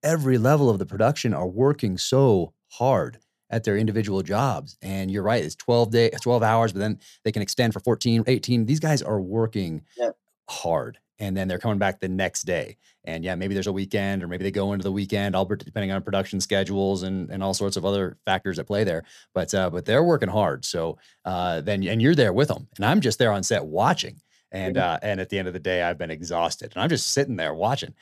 every level of the production are working so hard at their individual jobs. And you're right, it's 12 day, 12 hours, but then they can extend for 14, 18. These guys are working. Yeah hard and then they're coming back the next day and yeah maybe there's a weekend or maybe they go into the weekend all depending on production schedules and, and all sorts of other factors that play there but uh, but they're working hard so uh then and you're there with them and i'm just there on set watching and mm-hmm. uh and at the end of the day i've been exhausted and i'm just sitting there watching